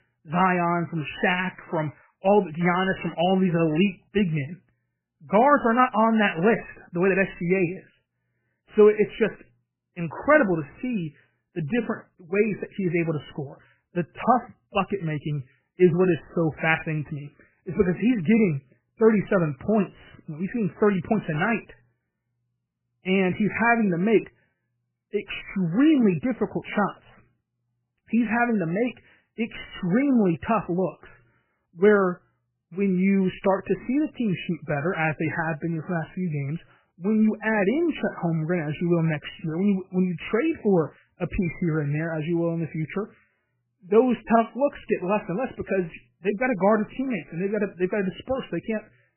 Zion, from Shaq, from all the Giannis, from all these elite big men guards are not on that list the way that SGA is so it's just incredible to see the different ways that he is able to score the tough bucket making is what is so fascinating to me it's because he's getting 37 points you know he's getting 30 points a night and he's having to make extremely difficult shots he's having to make extremely tough looks where when you start to see the team shoot better, as they have been these last few games, when you add in Chet Holmgren, as you will next year, when you when you trade for a piece here and there, as you will in the future, those tough looks get less and less because they've got to guard his teammates and they've got to they've got to disperse. They can't